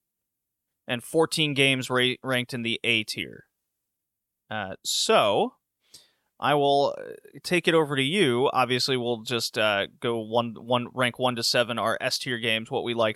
and 14 games ra- ranked in the A tier. Uh, so, I will take it over to you. Obviously, we'll just uh, go one, one rank one to seven our S tier games. What we